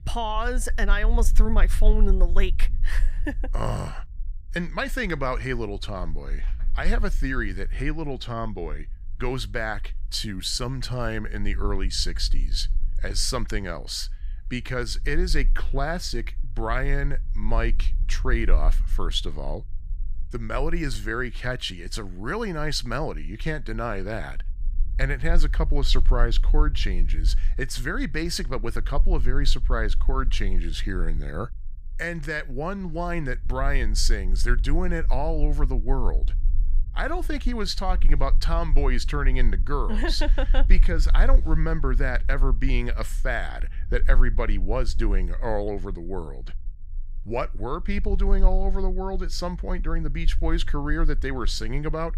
pause and I almost threw my phone in the lake. and my thing about Hey Little Tomboy, I have a theory that Hey Little Tomboy goes back to sometime in the early 60s as something else because it is a classic Brian Mike trade off. First of all, the melody is very catchy, it's a really nice melody. You can't deny that. And it has a couple of surprise chord changes. It's very basic, but with a couple of very surprise chord changes here and there. And that one line that Brian sings, they're doing it all over the world. I don't think he was talking about tomboys turning into girls, because I don't remember that ever being a fad that everybody was doing all over the world. What were people doing all over the world at some point during the Beach Boys' career that they were singing about?